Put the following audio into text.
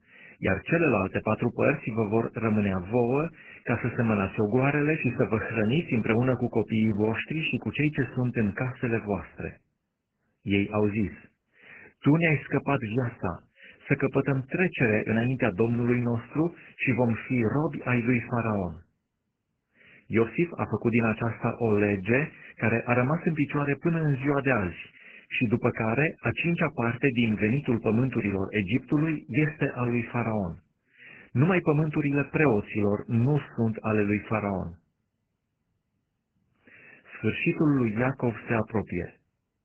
iar celelalte patru părți vă vor rămâne vouă ca să semănați ogoarele și să vă hrăniți împreună cu copiii voștri și cu cei ce sunt în casele voastre. Ei au zis, tu ne-ai scăpat viața, să căpătăm trecere înaintea Domnului nostru și vom fi robi ai lui Faraon. Iosif a făcut din aceasta o lege care a rămas în picioare până în ziua de azi, și după care a cincea parte din venitul pământurilor Egiptului este a lui Faraon. Numai pământurile preoților nu sunt ale lui Faraon. Sfârșitul lui Iacov se apropie.